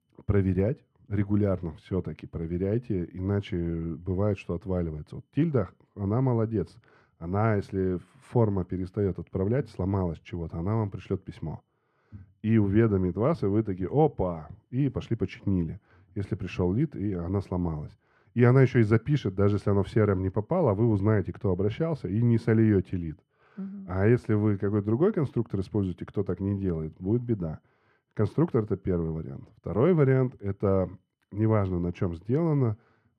проверять регулярно, все-таки проверяйте, иначе бывает, что отваливается. Вот Тильда, она молодец. Она, если форма перестает отправлять, сломалась чего-то, она вам пришлет письмо. И уведомит вас, и вы такие опа! И пошли-починили. Если пришел лид, и она сломалась. И она еще и запишет, даже если оно в сером не попала, вы узнаете, кто обращался, и не сольете лид. Угу. А если вы какой-то другой конструктор используете, кто так не делает, будет беда. Конструктор — это первый вариант. Второй вариант — это неважно, на чем сделано,